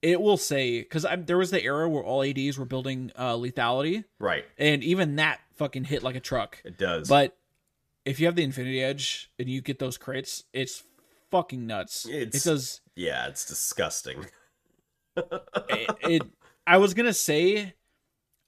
It will say cuz there was the era where all ADs were building uh lethality. Right. And even that fucking hit like a truck. It does. But if you have the Infinity Edge and you get those crits, it's fucking nuts. It's it does, yeah, it's disgusting. it, it, I was gonna say,